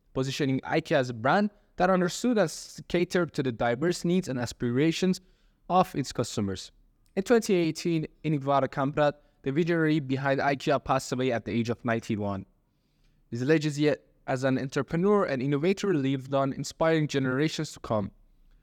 positioning IKEA as a brand that understood and catered to the diverse needs and aspirations of its customers. In 2018, Ingvard Kamprad, the visionary behind IKEA, passed away at the age of 91. His yet as an entrepreneur and innovator lived on inspiring generations to come.